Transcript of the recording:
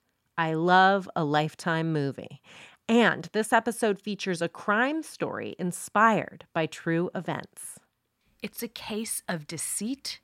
I Love a Lifetime Movie. And this episode features a crime story inspired by true events. It's a case of deceit.